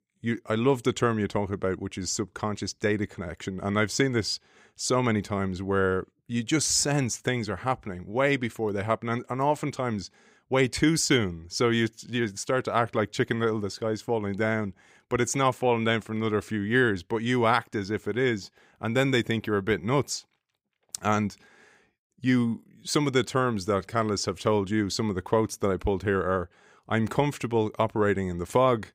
you, I love the term you're talking about, which is subconscious data connection. And I've seen this so many times where you just sense things are happening way before they happen, and and oftentimes way too soon. So you you start to act like Chicken Little, the sky's falling down, but it's not falling down for another few years. But you act as if it is, and then they think you're a bit nuts. And you, some of the terms that catalysts have told you, some of the quotes that I pulled here are. I'm comfortable operating in the fog